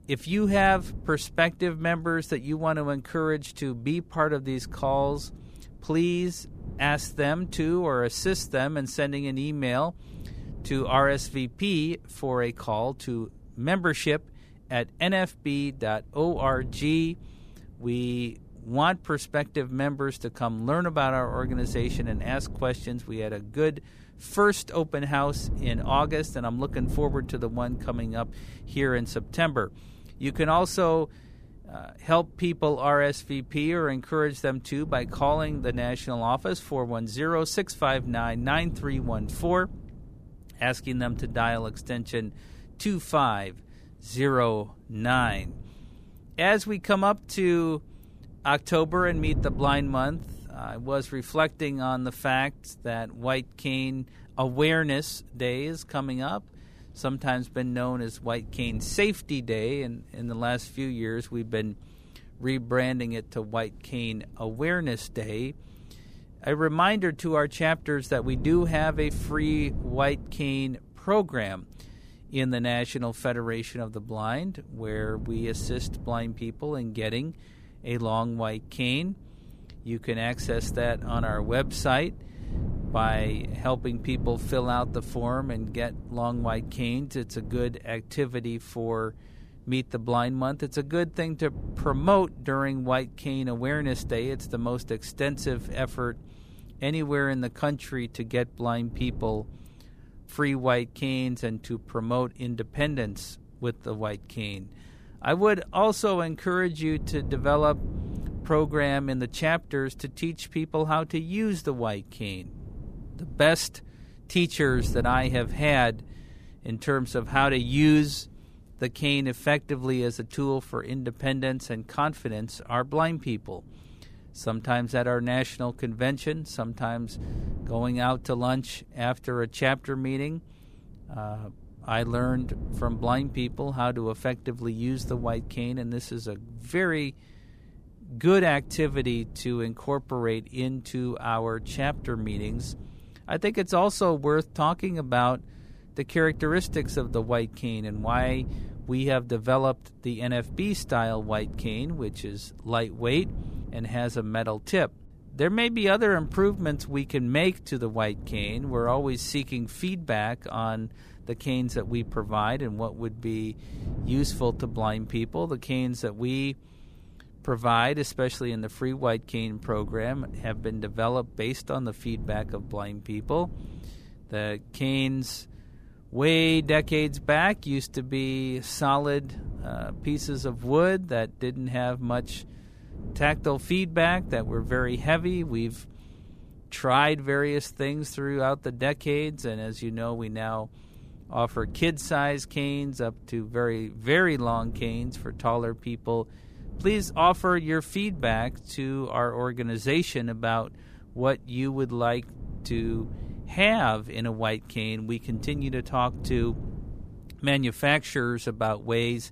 If you have prospective members that you want to encourage to be part of these calls, please ask them to or assist them in sending an email to RSVP for a call to membership. At nfb.org. We want prospective members to come learn about our organization and ask questions. We had a good first open house in August, and I'm looking forward to the one coming up here in September. You can also uh, help people RSVP or encourage them to by calling the national office, 410 659 9314, asking them to dial extension 25. 25- zero nine. As we come up to October and Meet the Blind Month, I was reflecting on the fact that White Cane Awareness Day is coming up, sometimes been known as White Cane Safety Day. And in the last few years we've been rebranding it to White Cane Awareness Day. A reminder to our chapters that we do have a free White Cane program. In the National Federation of the Blind, where we assist blind people in getting a long white cane. You can access that on our website by helping people fill out the form and get long white canes. It's a good activity for Meet the Blind Month. It's a good thing to promote during White Cane Awareness Day. It's the most extensive effort anywhere in the country to get blind people free white canes and to promote independence with the white cane i would also encourage you to develop program in the chapters to teach people how to use the white cane the best teachers that i have had in terms of how to use the cane effectively as a tool for independence and confidence are blind people sometimes at our national convention sometimes Going out to lunch after a chapter meeting, uh, I learned from blind people how to effectively use the white cane, and this is a very good activity to incorporate into our chapter meetings. I think it's also worth talking about the characteristics of the white cane and why we have developed the NFB style white cane, which is lightweight and has a metal tip. There may be other improvements we can make to the white cane. We're always seeking feedback on the canes that we provide and what would be useful to blind people. The canes that we provide, especially in the free white cane program, have been developed based on the feedback of blind people. The canes, way decades back, used to be solid uh, pieces of wood that didn't have much tactile feedback that were very heavy we've tried various things throughout the decades and as you know we now offer kid-sized canes up to very very long canes for taller people please offer your feedback to our organization about what you would like to have in a white cane we continue to talk to manufacturers about ways